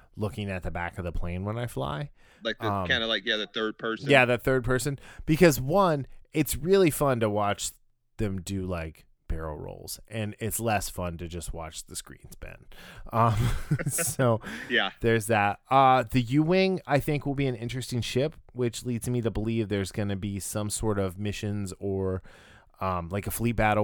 looking at the back of the plane when I fly. Like, um, kind of like, yeah, the third person. Yeah, the third person. Because one, it's really fun to watch them do like arrow rolls and it's less fun to just watch the screen um, spin so yeah there's that uh, the u-wing i think will be an interesting ship which leads me to believe there's going to be some sort of missions or um, like a fleet